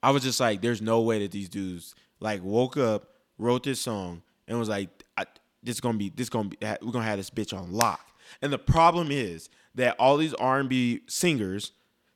I was just like there's no way that these dudes like woke up, wrote this song and was like I this going to be this going to be we're going to have this bitch on lock. And the problem is that all these R&B singers